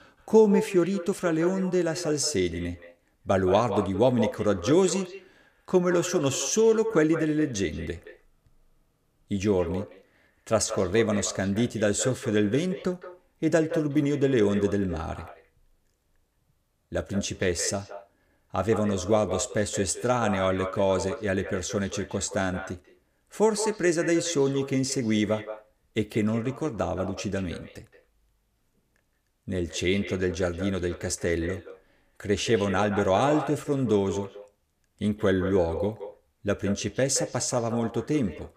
come fiorito fra le onde la salsedine, baluardo di uomini coraggiosi come lo sono solo quelli delle leggende. I giorni trascorrevano scanditi dal soffio del vento. E dal turbinio delle onde del mare. La principessa aveva uno sguardo spesso estraneo alle cose e alle persone circostanti, forse presa dai sogni che inseguiva e che non ricordava lucidamente. Nel centro del giardino del castello cresceva un albero alto e frondoso. In quel luogo la principessa passava molto tempo